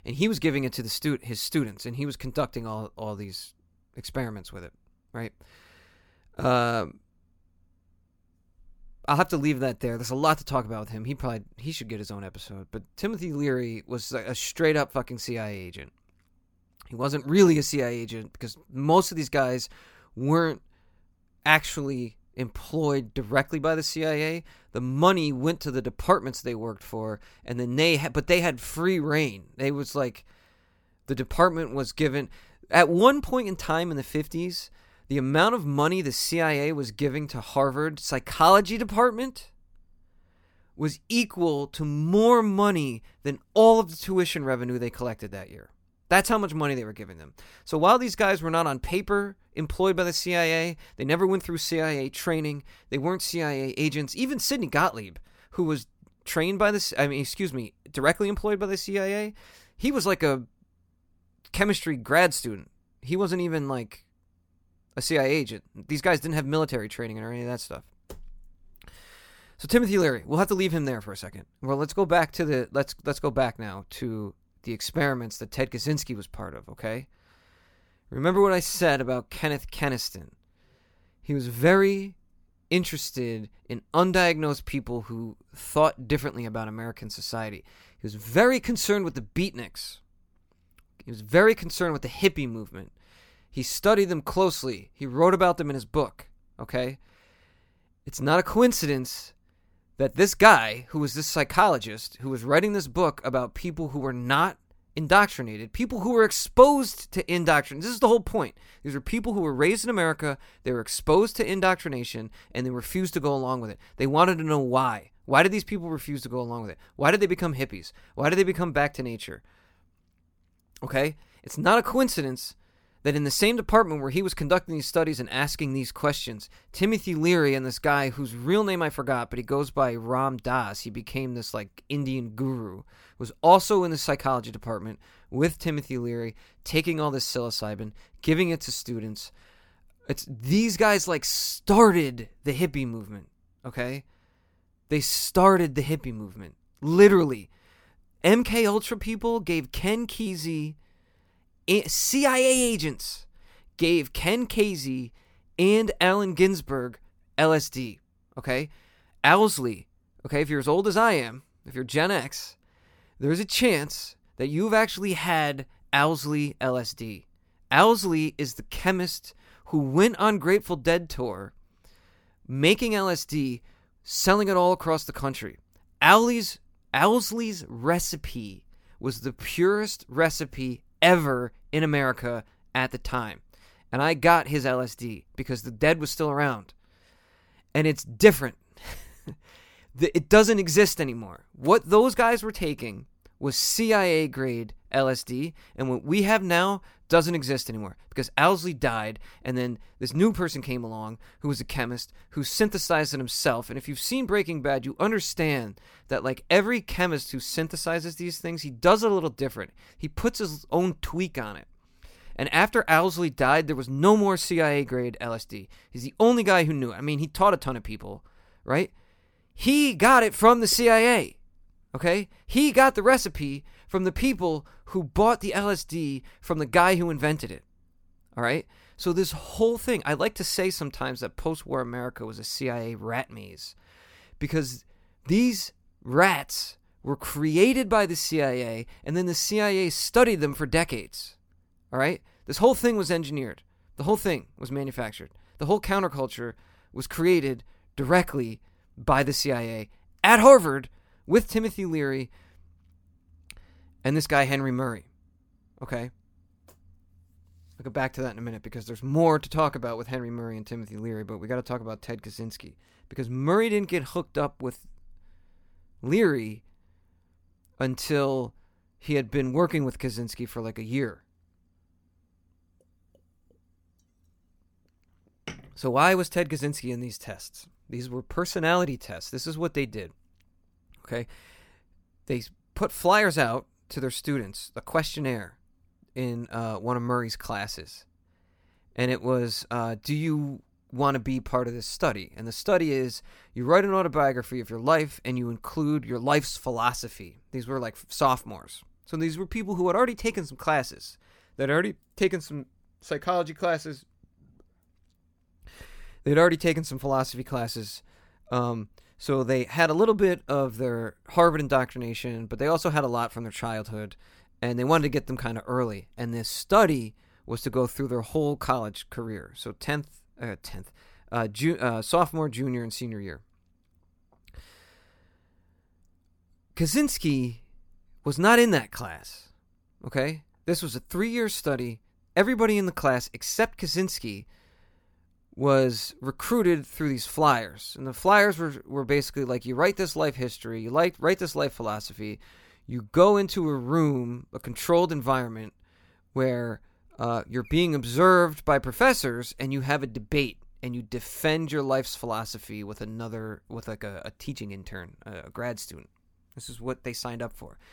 and he was giving it to the student his students and he was conducting all all these experiments with it right uh, I'll have to leave that there. There's a lot to talk about with him. He probably he should get his own episode. But Timothy Leary was a straight up fucking CIA agent. He wasn't really a CIA agent because most of these guys weren't actually employed directly by the CIA. The money went to the departments they worked for, and then they had, but they had free reign. They was like the department was given at one point in time in the fifties the amount of money the cia was giving to harvard psychology department was equal to more money than all of the tuition revenue they collected that year that's how much money they were giving them so while these guys were not on paper employed by the cia they never went through cia training they weren't cia agents even sidney gottlieb who was trained by this i mean excuse me directly employed by the cia he was like a chemistry grad student he wasn't even like a CIA agent. These guys didn't have military training or any of that stuff. So Timothy Leary, we'll have to leave him there for a second. Well, let's go back to the let's, let's go back now to the experiments that Ted Kaczynski was part of. Okay, remember what I said about Kenneth Keniston? He was very interested in undiagnosed people who thought differently about American society. He was very concerned with the beatniks. He was very concerned with the hippie movement. He studied them closely. He wrote about them in his book. Okay? It's not a coincidence that this guy, who was this psychologist who was writing this book about people who were not indoctrinated, people who were exposed to indoctrination, this is the whole point. These are people who were raised in America, they were exposed to indoctrination, and they refused to go along with it. They wanted to know why. Why did these people refuse to go along with it? Why did they become hippies? Why did they become back to nature? Okay? It's not a coincidence. That in the same department where he was conducting these studies and asking these questions, Timothy Leary and this guy whose real name I forgot, but he goes by Ram Das, he became this like Indian guru, was also in the psychology department with Timothy Leary, taking all this psilocybin, giving it to students. It's these guys like started the hippie movement. Okay? They started the hippie movement. Literally. MK Ultra people gave Ken Kesey, CIA agents gave Ken Casey and Allen Ginsberg LSD. Okay. Owsley, okay, if you're as old as I am, if you're Gen X, there's a chance that you've actually had Owsley LSD. Owsley is the chemist who went on Grateful Dead tour making LSD, selling it all across the country. Owley's, Owsley's recipe was the purest recipe ever. Ever in America at the time. And I got his LSD because the dead was still around. And it's different. it doesn't exist anymore. What those guys were taking was CIA grade LSD. And what we have now. Doesn't exist anymore because Owsley died, and then this new person came along who was a chemist who synthesized it himself. And if you've seen Breaking Bad, you understand that like every chemist who synthesizes these things, he does it a little different. He puts his own tweak on it. And after Owsley died, there was no more CIA-grade LSD. He's the only guy who knew. It. I mean, he taught a ton of people, right? He got it from the CIA. Okay, he got the recipe. From the people who bought the LSD from the guy who invented it. All right? So, this whole thing, I like to say sometimes that post war America was a CIA rat maze because these rats were created by the CIA and then the CIA studied them for decades. All right? This whole thing was engineered, the whole thing was manufactured. The whole counterculture was created directly by the CIA at Harvard with Timothy Leary. And this guy Henry Murray. Okay. I'll go back to that in a minute because there's more to talk about with Henry Murray and Timothy Leary, but we gotta talk about Ted Kaczynski. Because Murray didn't get hooked up with Leary until he had been working with Kaczynski for like a year. So why was Ted Kaczynski in these tests? These were personality tests. This is what they did. Okay. They put flyers out to their students a questionnaire in uh, one of murray's classes and it was uh, do you want to be part of this study and the study is you write an autobiography of your life and you include your life's philosophy these were like sophomores so these were people who had already taken some classes they'd already taken some psychology classes they'd already taken some philosophy classes um, so they had a little bit of their Harvard indoctrination, but they also had a lot from their childhood and they wanted to get them kind of early. And this study was to go through their whole college career. So 10th 10th uh, uh, ju- uh, sophomore, junior and senior year. Kaczynski was not in that class, okay? This was a three-year study. Everybody in the class except Kaczynski, was recruited through these flyers, and the flyers were, were basically like you write this life history, you like write this life philosophy, you go into a room, a controlled environment where uh, you're being observed by professors and you have a debate and you defend your life's philosophy with another with like a, a teaching intern, a grad student. This is what they signed up for.